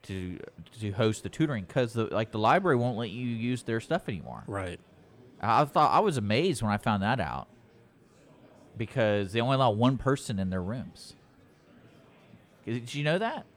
to to host the tutoring, because the like the library won't let you use their stuff anymore. Right. I thought I was amazed when I found that out, because they only allow one person in their rooms. Did you know that?